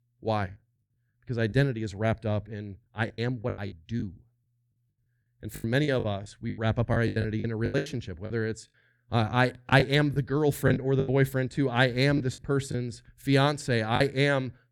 why because identity is wrapped up in i am what i do and for many of us we wrap up our identity in a relationship whether it's uh, i i am the girlfriend or the boyfriend too i am this person's fiance i am